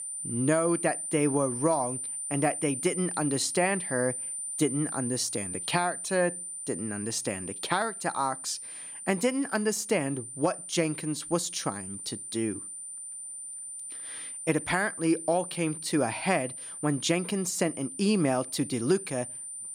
know that they were wrong and that they didn't understand her. Didn't understand the character, didn't understand the character arcs, and didn't understand what Jenkins was trying to do. It apparently all came to a head when Jenkins sent an email to DeLuca